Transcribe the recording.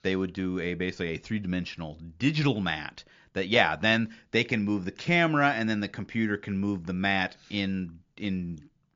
they would do a basically a three dimensional digital mat. That yeah, then they can move the camera, and then the computer can move the mat in in